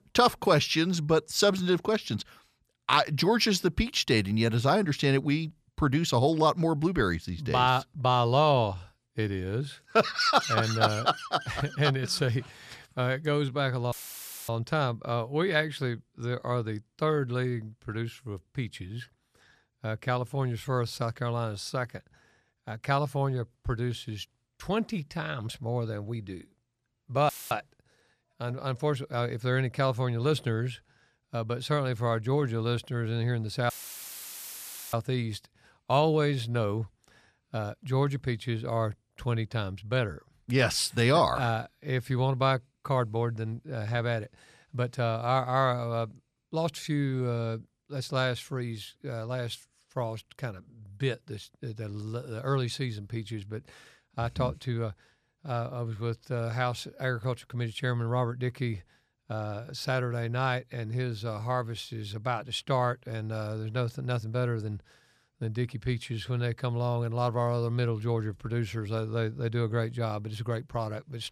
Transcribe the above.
tough questions, but substantive questions. I, Georgia's the peach state, and yet, as I understand it, we produce a whole lot more blueberries these days. By, by law, it is. and, uh, and it's a. Uh, it goes back a long time. Uh, we actually there are the third leading producer of peaches. Uh, California's first, South Carolina's second. Uh, California produces 20 times more than we do. But un- unfortunately, uh, if there are any California listeners, uh, but certainly for our Georgia listeners in here in the Southeast, always know uh, Georgia peaches are 20 times better. Yes, they are. Uh, if you want to buy cardboard, then uh, have at it. But uh, our, our uh, lost a few. Let's uh, last freeze, uh, last frost kind of bit this the, the early season peaches. But I mm-hmm. talked to uh, uh, I was with uh, House Agriculture Committee Chairman Robert Dickey uh, Saturday night, and his uh, harvest is about to start. And uh, there's nothing nothing better than and Dickey peaches when they come along and a lot of our other middle Georgia producers they, they, they do a great job it's a great product but it's